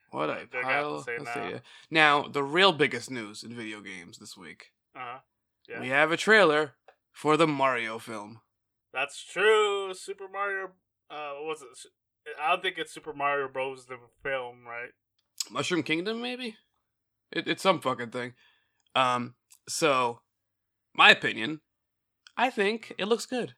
what I I pile. I now. now, the real biggest news in video games this week. Uh. Uh-huh. Yeah. We have a trailer for the Mario film. That's true. Super Mario uh what is? I don't think it's Super Mario Bros. the film, right? Mushroom Kingdom maybe? It, it's some fucking thing. Um so my opinion, I think it looks good.